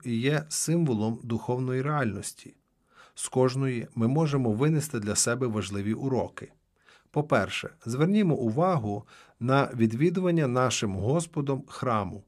і є символом духовної реальності. З кожної ми можемо винести для себе важливі уроки. По-перше, звернімо увагу на відвідування нашим Господом храму,